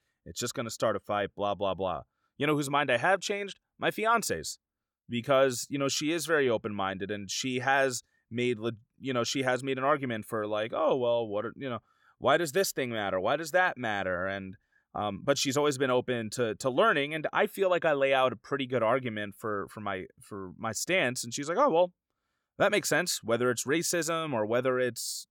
It's just going to start a fight blah blah blah. You know whose mind I have changed? My fiance's. Because you know she is very open-minded and she has made you know she has made an argument for like oh well what are you know why does this thing matter? Why does that matter? And um, but she's always been open to to learning, and I feel like I lay out a pretty good argument for for my for my stance, and she's like, oh, well, that makes sense, whether it's racism or whether it's